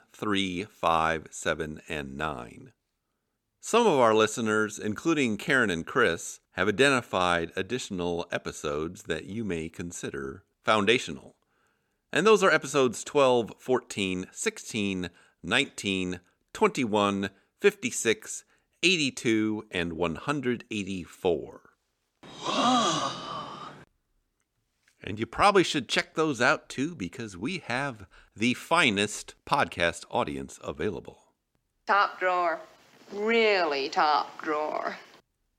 3, 5, 7, and 9. Some of our listeners, including Karen and Chris, have identified additional episodes that you may consider foundational. And those are episodes 12, 14, 16, 19, 21, 56, 82, and 184. And you probably should check those out too because we have the finest podcast audience available. Top drawer. Really top drawer.